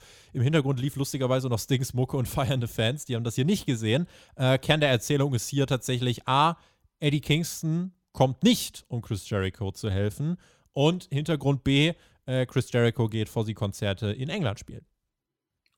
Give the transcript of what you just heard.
Im Hintergrund lief lustigerweise noch Stings Mucke und feiernde Fans. Die haben das hier nicht gesehen. Äh, Kern der Erzählung ist hier tatsächlich A, Eddie Kingston kommt nicht, um Chris Jericho zu helfen. Und Hintergrund B. Chris Jericho geht, vor sie Konzerte in England spielen.